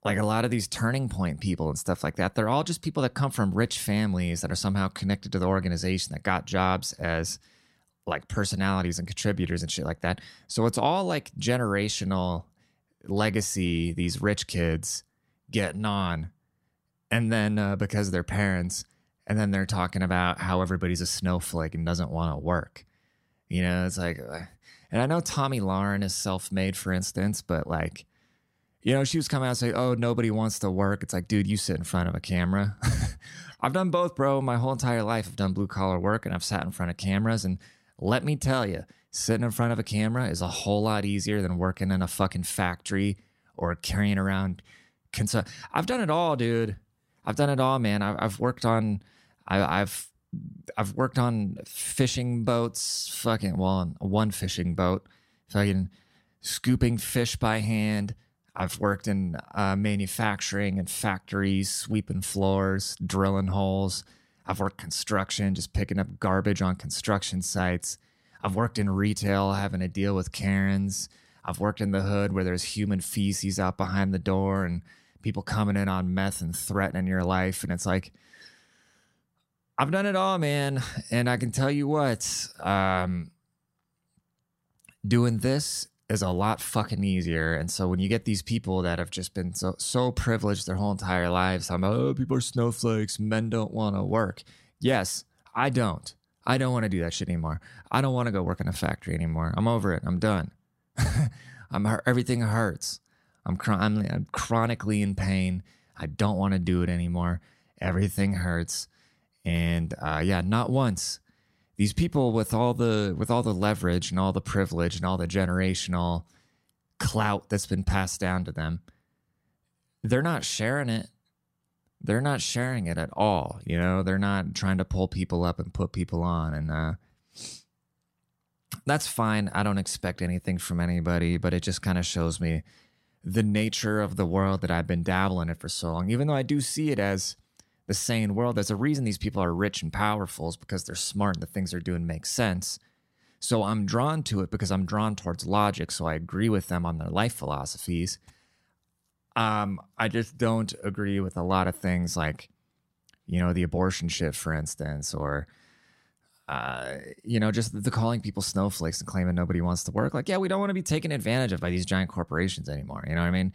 like a lot of these turning point people and stuff like that, they're all just people that come from rich families that are somehow connected to the organization that got jobs as like personalities and contributors and shit like that. So it's all like generational. Legacy. These rich kids getting on, and then uh, because of their parents, and then they're talking about how everybody's a snowflake and doesn't want to work. You know, it's like, and I know Tommy Lauren is self-made, for instance, but like, you know, she was coming out and saying, "Oh, nobody wants to work." It's like, dude, you sit in front of a camera. I've done both, bro. My whole entire life, I've done blue collar work, and I've sat in front of cameras and. Let me tell you, sitting in front of a camera is a whole lot easier than working in a fucking factory or carrying around. Cons- I've done it all, dude. I've done it all, man. I've worked on, I've, I've, worked on fishing boats, fucking well, one fishing boat, fucking scooping fish by hand. I've worked in uh, manufacturing and factories, sweeping floors, drilling holes. I've worked construction, just picking up garbage on construction sites. I've worked in retail, having to deal with Karen's. I've worked in the hood where there's human feces out behind the door and people coming in on meth and threatening your life. And it's like I've done it all, man. And I can tell you what um, doing this. Is a lot fucking easier, and so when you get these people that have just been so, so privileged their whole entire lives, I'm oh, people are snowflakes. Men don't want to work. Yes, I don't. I don't want to do that shit anymore. I don't want to go work in a factory anymore. I'm over it. I'm done. I'm everything hurts. I'm, I'm chronically in pain. I don't want to do it anymore. Everything hurts, and uh, yeah, not once these people with all the with all the leverage and all the privilege and all the generational clout that's been passed down to them they're not sharing it they're not sharing it at all you know they're not trying to pull people up and put people on and uh, that's fine i don't expect anything from anybody but it just kind of shows me the nature of the world that i've been dabbling in for so long even though i do see it as the sane world. There's a reason these people are rich and powerful is because they're smart and the things they're doing make sense. So I'm drawn to it because I'm drawn towards logic. So I agree with them on their life philosophies. Um, I just don't agree with a lot of things, like you know the abortion shit, for instance, or uh, you know just the calling people snowflakes and claiming nobody wants to work. Like yeah, we don't want to be taken advantage of by these giant corporations anymore. You know what I mean?